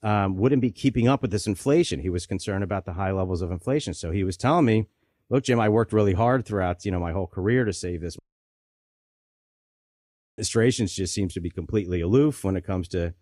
um, wouldn't be keeping up with this inflation. He was concerned about the high levels of inflation. So he was telling me, "Look, Jim, I worked really hard throughout, you know, my whole career to save this administration just seems to be completely aloof when it comes to."